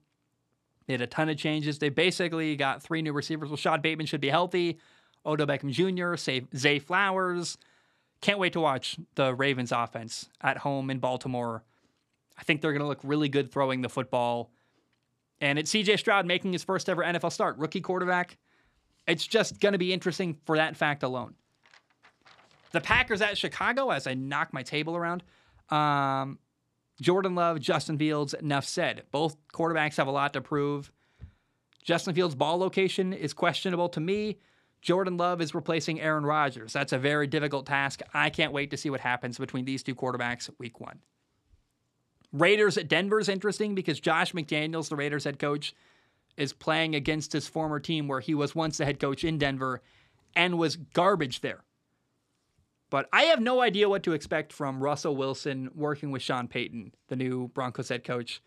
They had a ton of changes. They basically got three new receivers. Rashad Bateman should be healthy. Odo Beckham Jr., Zay Flowers. Can't wait to watch the Ravens' offense at home in Baltimore. I think they're going to look really good throwing the football. And it's CJ Stroud making his first ever NFL start, rookie quarterback. It's just going to be interesting for that fact alone. The Packers at Chicago, as I knock my table around, um, Jordan Love, Justin Fields, enough said. Both quarterbacks have a lot to prove. Justin Fields' ball location is questionable to me. Jordan Love is replacing Aaron Rodgers. That's a very difficult task. I can't wait to see what happens between these two quarterbacks week one. Raiders at Denver is interesting because Josh McDaniels, the Raiders head coach, is playing against his former team where he was once the head coach in Denver and was garbage there. But I have no idea what to expect from Russell Wilson working with Sean Payton, the new Broncos head coach.